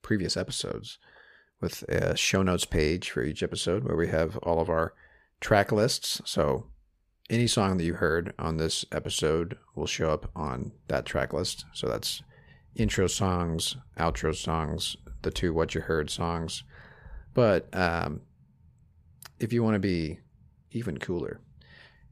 previous episodes. With a show notes page for each episode where we have all of our track lists. So, any song that you heard on this episode will show up on that track list. So, that's intro songs, outro songs, the two What You Heard songs. But um, if you want to be even cooler,